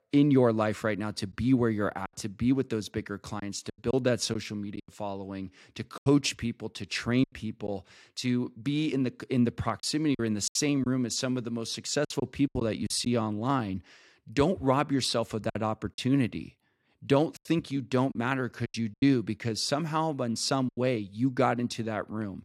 uh, in your life right now to be where you're at, to be with those bigger clients, to build that social media following, to coach people, to train people, to be in the in the proximity or in the same room as some of the most successful people that you see online. Don't rob yourself of that opportunity. Don't think you don't matter because you do, because somehow, but in some way, you got into that room.